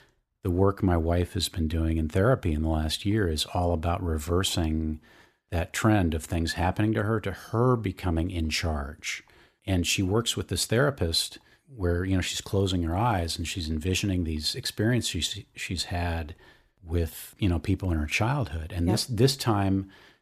the work my wife has been doing in therapy in the last year is all about reversing that trend of things happening to her to her becoming in charge. And she works with this therapist. Where you know she's closing her eyes and she's envisioning these experiences she's, she's had with you know people in her childhood, and yep. this this time